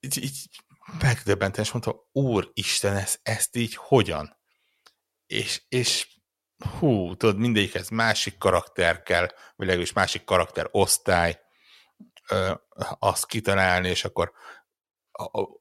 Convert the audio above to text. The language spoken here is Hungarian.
így így megdöbbentem, és mondta, úristen, ez, ezt így hogyan? És, és hú, tudod, mindegyik ez másik karakter kell, vagy legalábbis másik karakter osztály ö, azt kitalálni, és akkor